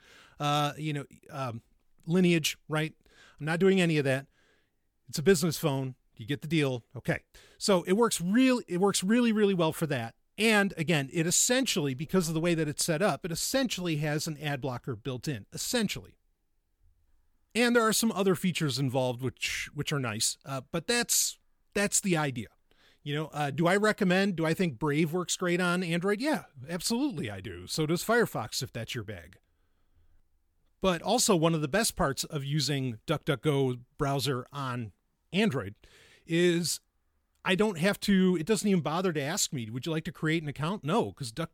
you know, um, Lineage. Right. I'm not doing any of that. It's a business phone you get the deal okay so it works really it works really really well for that and again it essentially because of the way that it's set up it essentially has an ad blocker built in essentially and there are some other features involved which which are nice uh, but that's that's the idea you know uh, do i recommend do i think brave works great on android yeah absolutely i do so does firefox if that's your bag but also one of the best parts of using duckduckgo browser on android is i don't have to it doesn't even bother to ask me would you like to create an account no because